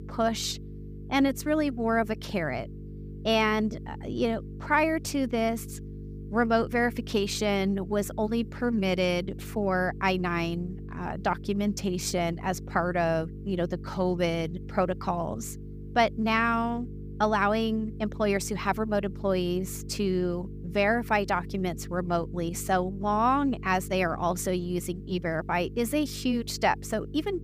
push and it's really more of a carrot. And you know prior to this, Remote verification was only permitted for I-9 uh, documentation as part of, you know, the COVID protocols. But now allowing employers who have remote employees to verify documents remotely so long as they are also using E-Verify is a huge step. So even